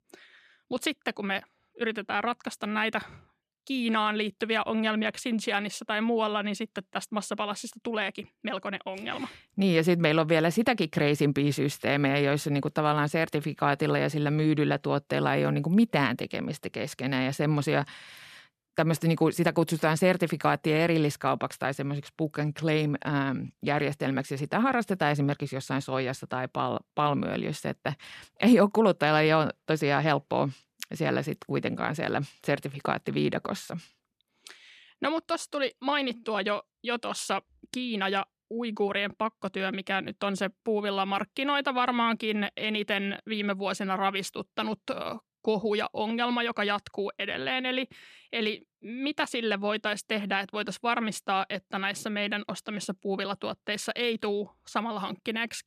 Mutta sitten kun me yritetään ratkaista näitä Kiinaan liittyviä ongelmia Xinjiangissa tai muualla, niin sitten tästä massapalassista tuleekin melkoinen ongelma. Niin, ja sitten meillä on vielä sitäkin kreisimpiä systeemejä, joissa niin kuin, tavallaan sertifikaatilla ja sillä myydyllä tuotteella mm. ei ole niin kuin, mitään tekemistä keskenään. Ja semmoisia niin sitä kutsutaan sertifikaattia erilliskaupaksi tai semmoiseksi book and claim äm, järjestelmäksi. Ja sitä harrastetaan esimerkiksi jossain Soijassa tai pal- Palmyöljyssä, että ei ole kuluttajilla, ei ole tosiaan helppoa ja siellä sitten kuitenkaan siellä sertifikaattiviidakossa. No mutta tuossa tuli mainittua jo, jo tuossa Kiina ja uiguurien pakkotyö, mikä nyt on se puuvilla markkinoita varmaankin eniten viime vuosina ravistuttanut kohu ja ongelma, joka jatkuu edelleen. Eli, eli mitä sille voitaisiin tehdä, että voitaisiin varmistaa, että näissä meidän ostamissa puuvillatuotteissa ei tule samalla hankkineeksi